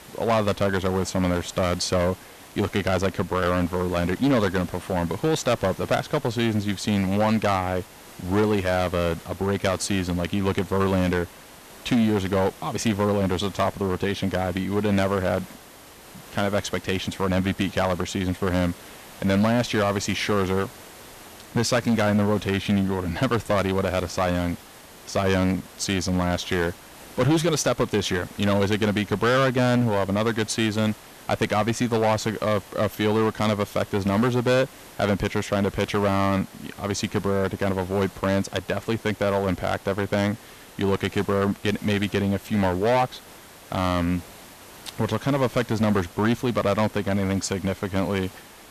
a lot of the Tigers are with some of their studs. So you look at guys like Cabrera and Verlander, you know they're going to perform, but who'll step up? The past couple of seasons, you've seen one guy really have a, a breakout season. Like you look at Verlander. Two years ago, obviously Verlander's the top of the rotation guy, but you would have never had kind of expectations for an M V P caliber season for him. And then last year obviously Scherzer, the second guy in the rotation, you would have never thought he would have had a Cy Young Cy Young season last year. But who's going to step up this year? You know, is it going to be Cabrera again who will have another good season? I think obviously the loss of a of, of fielder would kind of affect his numbers a bit. Having pitchers trying to pitch around, obviously, Cabrera to kind of avoid Prince. I definitely think that'll impact everything. You look at Cabrera get, maybe getting a few more walks, um, which will kind of affect his numbers briefly, but I don't think anything significantly.